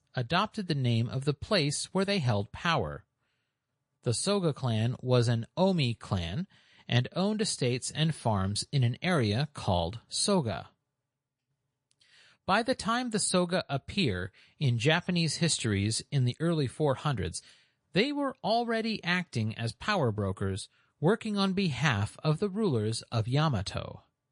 adopted the name of the place where they held power. The Soga clan was an Omi clan and owned estates and farms in an area called Soga. By the time the Soga appear in Japanese histories in the early 400s, they were already acting as power brokers working on behalf of the rulers of Yamato.